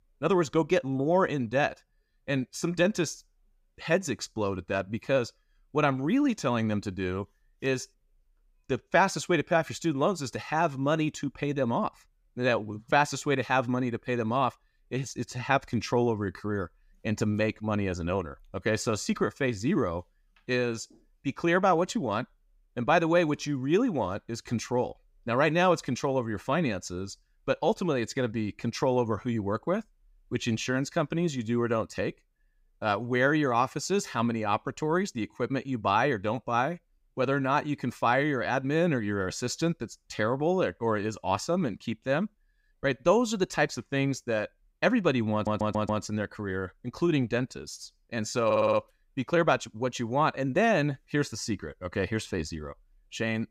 In other words, go get more in debt. And some dentists' heads explode at that because what I'm really telling them to do is the fastest way to pay off your student loans is to have money to pay them off. The fastest way to have money to pay them off is, is to have control over your career and to make money as an owner. Okay, so secret phase zero is be clear about what you want. And by the way, what you really want is control. Now, right now, it's control over your finances, but ultimately, it's going to be control over who you work with, which insurance companies you do or don't take, uh, where your office is, how many operatories, the equipment you buy or don't buy, whether or not you can fire your admin or your assistant that's terrible or, or is awesome and keep them. Right, those are the types of things that everybody wants in their career, including dentists. And so, be clear about what you want. And then here's the secret. Okay, here's phase zero, Shane.